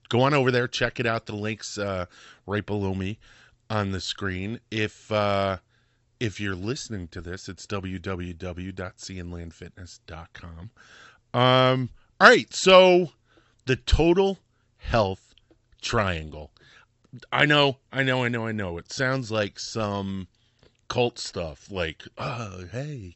go on over there, check it out. The link's uh, right below me on the screen if uh if you're listening to this it's www.candlandfitness.com. um all right so the total health triangle i know i know i know i know it sounds like some Cult stuff like, oh, hey,